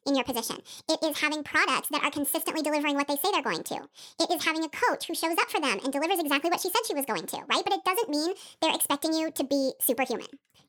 in your position. It is having products that are consistently delivering what they say they're going to. It is having a coach who shows up for them and delivers exactly what she said she was going to, right? But it doesn't mean they're expecting you to be superhuman.